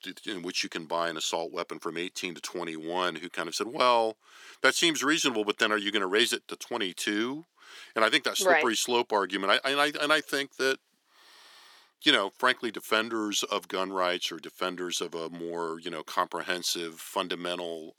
in which you can buy an assault weapon from 18 to 21. Who kind of said, "Well, that seems reasonable," but then are you going to raise it to 22? And I think that slippery right. slope argument. I, and I and I think that, you know, frankly, defenders of gun rights or defenders of a more you know comprehensive fundamental